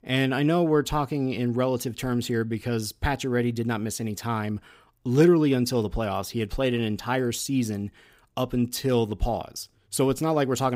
And I know we're talking in relative terms here because Patcharetti did not miss any time literally until the playoffs. He had played an entire season up until the pause. So it's not like we're